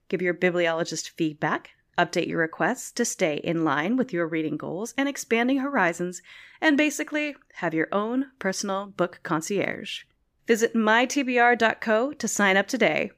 give your bibliologist feedback, update your requests to stay in line with your reading goals and expanding horizons, and basically have your own personal book concierge. Visit mytbr.co to sign up today.